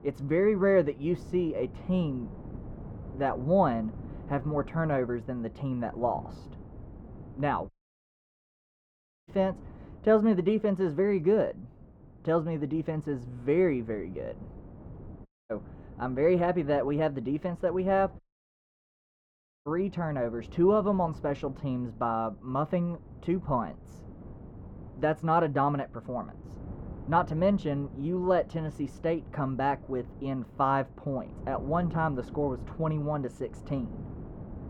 It's very rare that you see a team that won have more turnovers than the team that lost. Now, defense? It tells me the defense is very good tells me the defense is very very good i'm very happy that we have the defense that we have three turnovers two of them on special teams by muffing two points that's not a dominant performance not to mention you let tennessee state come back within five points at one time the score was 21 to 16